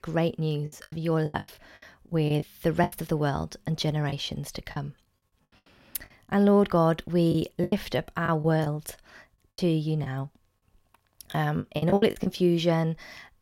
great news of your love with the rest of the world and generations to come. And Lord God, we lift up our world to you now um, in all its confusion